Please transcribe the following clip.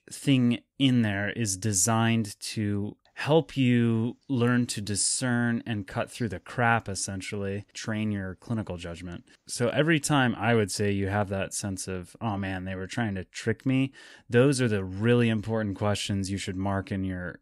thing in there is designed to Help you learn to discern and cut through the crap, essentially, train your clinical judgment. So, every time I would say you have that sense of, oh man, they were trying to trick me, those are the really important questions you should mark in your